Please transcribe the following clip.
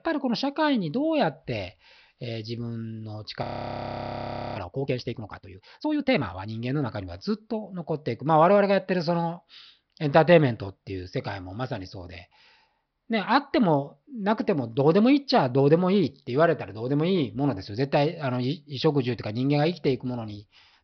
ぱりこの社会にどうやってえ自分の力を貢献していくのかというそういうテーマは人間の中にはずっと残っていくまあ我々がやってるそのエンターテインメントっていう世界もまさにそうで。あってもなくてもどうでもいいっちゃどうでもいいって言われたらどうでもいいものですよ絶対衣食住というか人間が生きていくものに